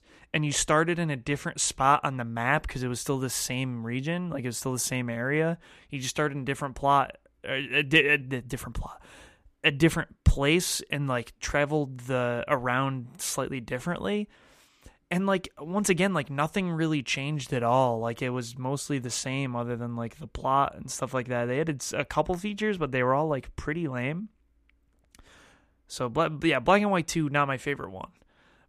and you started in a different spot on the map because it was still the same region, like it was still the same area. You just started in different plot, a, a, a, a, a different plot, a different place, and like traveled the around slightly differently. And like once again like nothing really changed at all. Like it was mostly the same other than like the plot and stuff like that. They added a couple features, but they were all like pretty lame. So yeah, Black and White 2 not my favorite one.